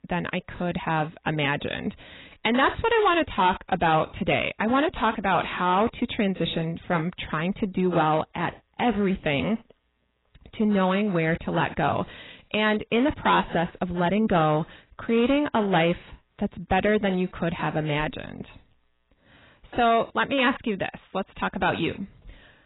than I could have imagined. And that's what I want to talk about today. I want to talk about how to transition from trying to do well at everything. To knowing where to let go. And in the process of letting go, creating a life that's better than you could have imagined. So let me ask you this let's talk about you.